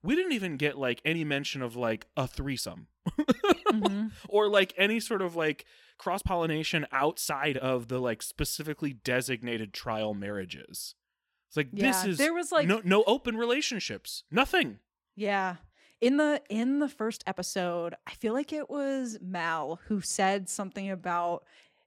We didn't even get like any mention of like a threesome, mm-hmm. or like any sort of like cross-pollination outside of the like specifically designated trial marriages. It's like yeah, this is there was like no no open relationships, nothing. Yeah, in the in the first episode, I feel like it was Mal who said something about